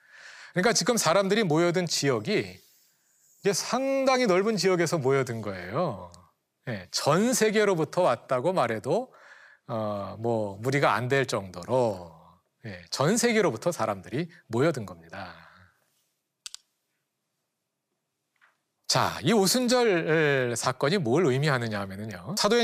그러니까 지금 사람들이 모여든 지역이 이 상당히 넓은 지역에서 모여든 거예요. 예, 전 세계로부터 왔다고 말해도 어, 뭐 무리가 안될 정도로 예, 전 세계로부터 사람들이 모여든 겁니다. 자, 이 오순절 사건이 뭘 의미하느냐 하면요.